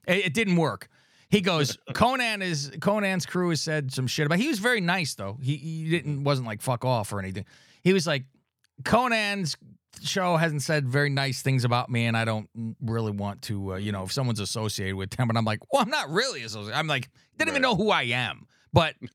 It, it didn't work. He goes, "Conan is Conan's crew has said some shit about." It. He was very nice though. He, he didn't wasn't like fuck off or anything. He was like, "Conan's." show hasn't said very nice things about me and i don't really want to uh, you know if someone's associated with him. and i'm like well i'm not really associated i'm like didn't right. even know who i am but